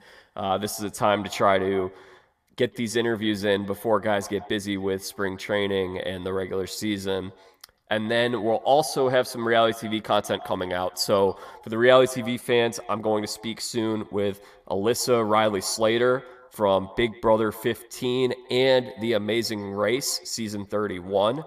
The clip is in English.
Uh, this is a time to try to get these interviews in before guys get busy with spring training and the regular season. And then we'll also have some reality TV content coming out. So, for the reality TV fans, I'm going to speak soon with Alyssa Riley Slater. From Big Brother 15 and The Amazing Race, season 31,